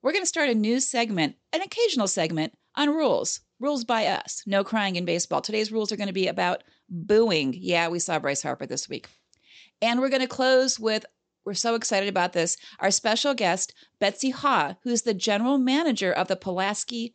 we're going to start a new segment an occasional segment on rules rules by us no crying in baseball today's rules are going to be about booing yeah we saw bryce harper this week and we're going to close with we're so excited about this our special guest betsy ha who's the general manager of the pulaski